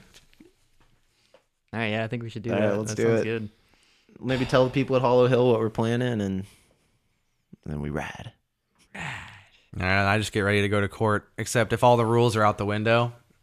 Alright yeah, I think we should do all it. Right, let's that. That sounds it. good. Maybe tell the people at Hollow Hill what we're planning and then we rad. Rad. And I just get ready to go to court. Except if all the rules are out the window